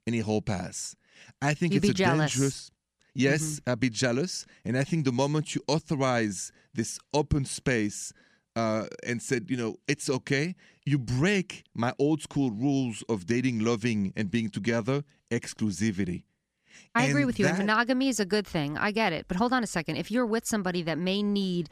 any whole pass i think You'd it's be a jealous. dangerous yes a mm-hmm. bit jealous and i think the moment you authorize this open space uh, and said you know it's okay you break my old school rules of dating loving and being together exclusivity. i and agree with that... you monogamy is a good thing i get it but hold on a second if you're with somebody that may need